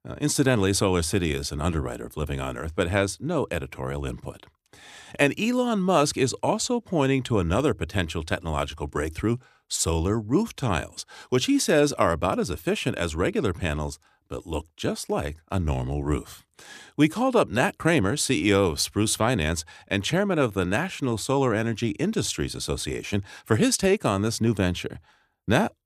Uh, incidentally, Solar City is an underwriter of Living on Earth, but has no editorial input. And Elon Musk is also pointing to another potential technological breakthrough solar roof tiles, which he says are about as efficient as regular panels, but look just like a normal roof. We called up Nat Kramer, CEO of Spruce Finance and chairman of the National Solar Energy Industries Association, for his take on this new venture. Nat,